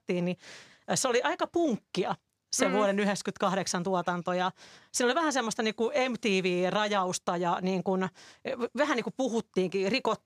niin se oli aika punkkia. Se mm. vuoden 98 tuotanto ja siinä oli vähän semmoista niin kuin MTV-rajausta ja niin kuin, vähän niin kuin puhuttiinkin,